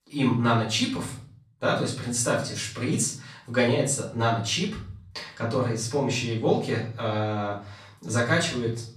им наночипов, да, то есть представьте, в шприц вгоняется наночип, который с помощью иголки э, закачивает